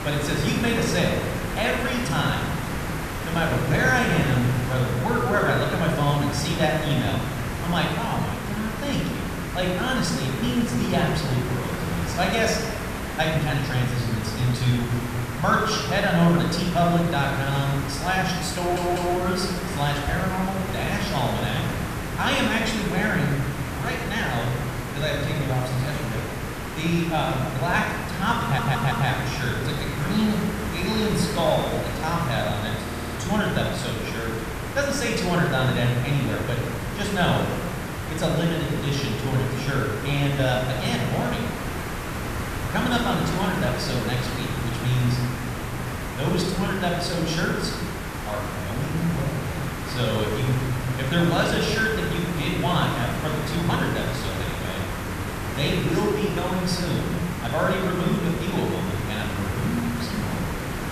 but it says you've made a sale every time no matter where i am whether i'm at work or wherever i look on my phone and see that email i'm like oh my god thank you like honestly it means the absolute world to me so i guess i can kind of transition this into merch head on over to tpublic.com slash stores slash paranormal dash almanac i am actually wearing right now because i haven't taken it off since yesterday the uh, black top hat shirt it's like a green Alien skull with a top hat on it. It's a 200th episode shirt. It Doesn't say 200th on it anywhere, but just know it's a limited edition 200th shirt. And uh, again, warning: we're coming up on the 200th episode next week, which means those 200th episode shirts are going away. So if you, if there was a shirt that you did want at, for the 200th episode, anyway, they will be going soon. I've already removed a few of them, and I'm going to remove some more.